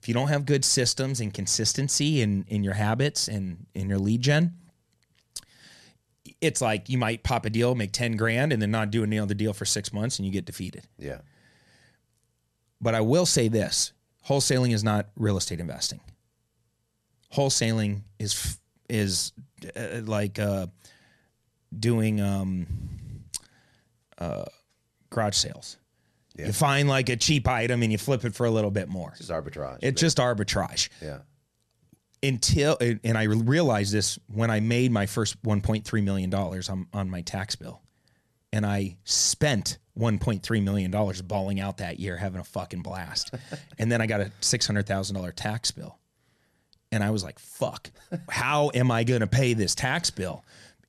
you don't have good systems and consistency in in your habits and in your lead gen, it's like you might pop a deal, make 10 grand and then not do a nail the deal for six months and you get defeated. Yeah. But I will say this. Wholesaling is not real estate investing. Wholesaling is, is uh, like, uh, doing, um, uh, garage sales. Yeah. You find like a cheap item and you flip it for a little bit more. It's just arbitrage. It's right? just arbitrage. Yeah. Until, and I realized this when I made my first $1.3 million on, on my tax bill. And I spent one point three million dollars balling out that year, having a fucking blast. And then I got a six hundred thousand dollar tax bill, and I was like, "Fuck, how am I gonna pay this tax bill?"